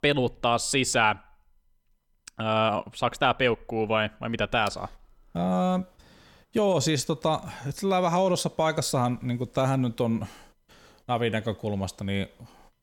peluttaa sisään. Ää, saako saaks tää peukkuu vai, vai, mitä tää saa? Ää, joo, siis tota, vähän oudossa paikassahan, niin tähän nyt on Navin näkökulmasta,